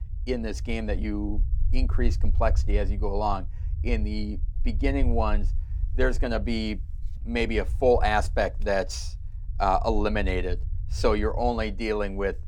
in this game that you increase complexity as you go along, in the beginning ones, there's going to be maybe a full aspect that's uh, eliminated. So you're only dealing with